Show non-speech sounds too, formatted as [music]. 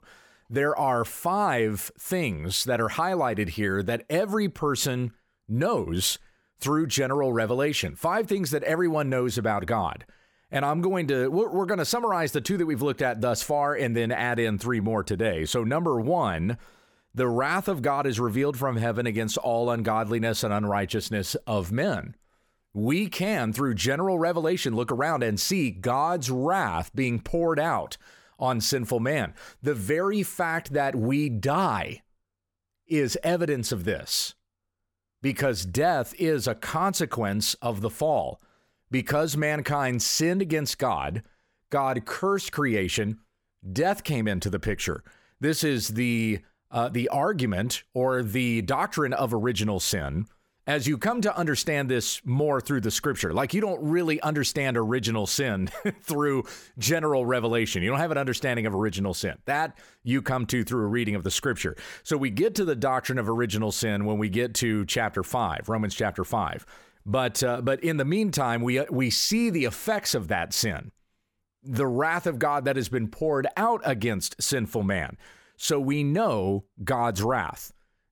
there are five things that are highlighted here that every person knows through general revelation five things that everyone knows about god and i'm going to we're going to summarize the two that we've looked at thus far and then add in three more today so number one the wrath of god is revealed from heaven against all ungodliness and unrighteousness of men we can, through general revelation, look around and see God's wrath being poured out on sinful man. The very fact that we die is evidence of this, because death is a consequence of the fall. Because mankind sinned against God, God cursed creation, death came into the picture. This is the uh, the argument or the doctrine of original sin. As you come to understand this more through the Scripture, like you don't really understand original sin [laughs] through general revelation, you don't have an understanding of original sin that you come to through a reading of the Scripture. So we get to the doctrine of original sin when we get to chapter five, Romans chapter five. But uh, but in the meantime, we uh, we see the effects of that sin, the wrath of God that has been poured out against sinful man. So we know God's wrath.